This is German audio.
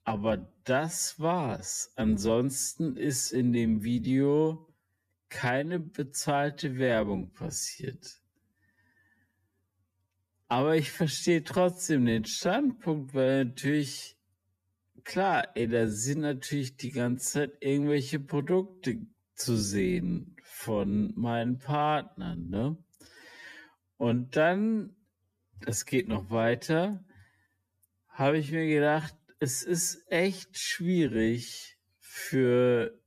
Aber das war's. Ansonsten ist in dem Video keine bezahlte Werbung passiert. Aber ich verstehe trotzdem den Standpunkt, weil natürlich, klar, ey, da sind natürlich die ganze Zeit irgendwelche Produkte zu sehen von meinen Partnern. Ne? Und dann, das geht noch weiter, habe ich mir gedacht, es ist echt schwierig für